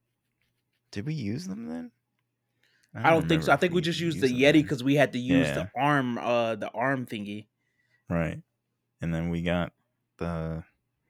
Did we use them then? I, I don't think so. I think we just use used the Yeti because we had to use yeah. the arm, uh, the arm thingy. Right. And then we got the